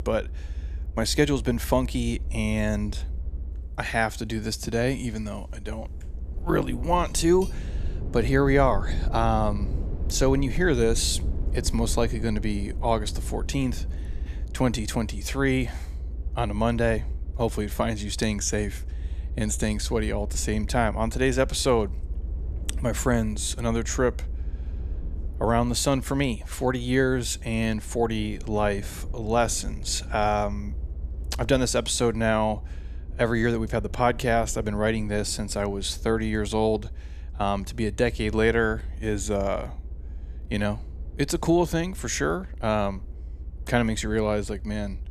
But my schedule's been funky and I have to do this today, even though I don't really want to, but here we are. Um, so when you hear this, it's most likely gonna be August the 14th. 2023 on a Monday. Hopefully, it finds you staying safe and staying sweaty all at the same time. On today's episode, my friends, another trip around the sun for me 40 years and 40 life lessons. Um, I've done this episode now every year that we've had the podcast. I've been writing this since I was 30 years old. Um, to be a decade later is, uh, you know, it's a cool thing for sure. Um, kind of makes you realize like man